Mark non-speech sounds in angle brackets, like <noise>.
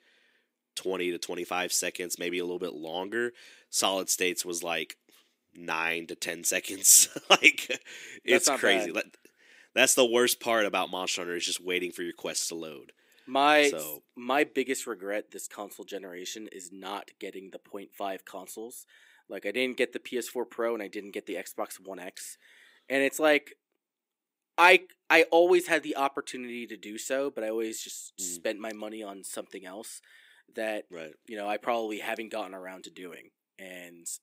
20 to 25 seconds, maybe a little bit longer. Solid States was like nine to 10 seconds. <laughs> like, that's it's crazy. Let, that's the worst part about Monster Hunter is just waiting for your quests to load. My so. my biggest regret this console generation is not getting the 0.5 consoles. Like, I didn't get the PS4 Pro and I didn't get the Xbox One X. And it's like, I, I always had the opportunity to do so, but I always just mm. spent my money on something else that right. you know I probably haven't gotten around to doing and